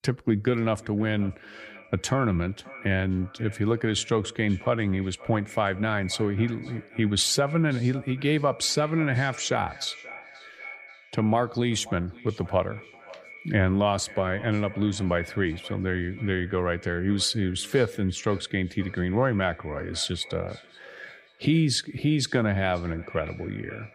typically good enough to win a tournament. And if you look at his strokes gained putting, he was 0.59. So he, he was seven and he, he, gave up seven and a half shots to Mark Leishman with the putter and lost by, ended up losing by three. So there you, there you go right there. He was, he was fifth in strokes gained T to green. Roy McElroy is just, uh, he's, he's going to have an incredible year.